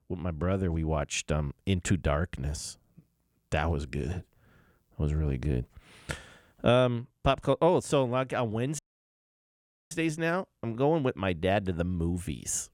with my brother we watched um into darkness that was good that was really good um pop Co- oh so like on wednesdays now i'm going with my dad to the movies